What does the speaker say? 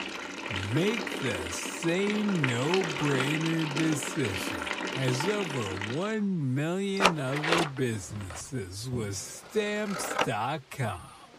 Make the same no brainer decision as over 1 million other businesses with Stamps.com.